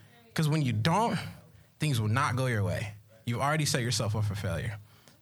Because when you don't, things will not go your way. You already set yourself up for failure.